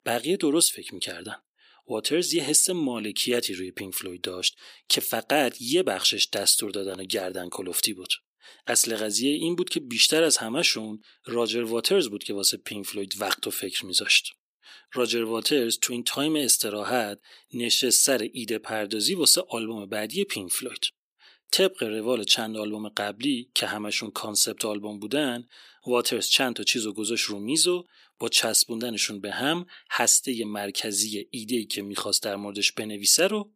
بقیه درست فکر میکردن. واترز یه حس مالکیتی روی پینک فلوید داشت که فقط یه بخشش دستور دادن و گردن کلوفتی بود. اصل قضیه این بود که بیشتر از همهشون راجر واترز بود که واسه پینک فلوید وقت و فکر میذاشت. راجر واترز تو این تایم استراحت نشست سر ایده پردازی واسه آلبوم بعدی پینک فلوید. طبق روال چند آلبوم قبلی که همشون کانسپت آلبوم بودن واترز چند تا چیز رو گذاشت رو میز و با چسبوندنشون به هم هسته مرکزی ایده ای که میخواست در موردش بنویسه رو